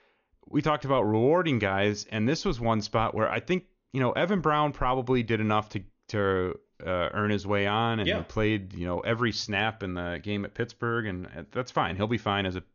we talked about rewarding guys and this was one spot where i think you know evan brown probably did enough to to uh, earn his way on and yeah. he played, you know, every snap in the game at Pittsburgh. And that's fine. He'll be fine as a,